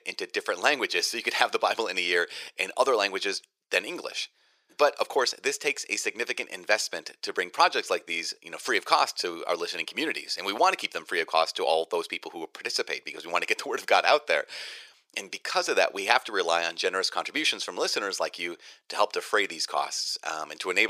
into different languages, so you could have the Bible in a year in other languages than English. But of course, this takes a significant investment to bring projects like these, you know, free of cost to our listening communities. And we want to keep them free of cost to all those people who participate because we want to get the Word of God out there. And because of that, we have to rely on generous contributions from listeners like you to help defray these costs um, and to